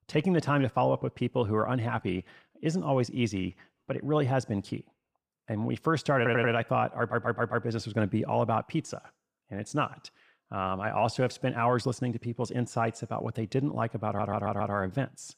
Taking the time to follow up with people who are unhappy isn't always easy, but it really has been key. And when we first started, I thought our business was going to be all about pizza, and it's not. Um, I also have spent hours listening to people's insights about what they didn't like about our events.